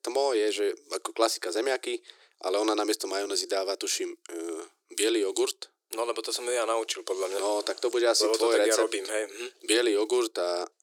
je, že ako klasika zemiaky, ale ona namiesto majonézy dáva tuším biely jogurt. No, lebo to som ja naučil podľa mňa. No, tak to bude asi lebo to tvoj recept. Ja robím, hej. Bielý jogurt a,